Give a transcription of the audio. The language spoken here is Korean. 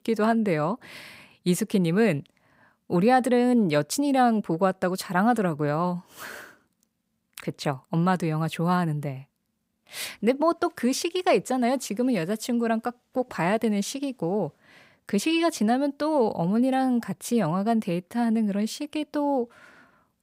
한데요. 이숙희 님은 우리 아들은 여친이랑 보고 왔다고 자랑하더라고요. 그렇죠. 엄마도 영화 좋아하는데. 근데 뭐또그 시기가 있잖아요. 지금은 여자친구랑 꼭 봐야 되는 시기고 그 시기가 지나면 또 어머니랑 같이 영화관 데이트 하는 그런 시기도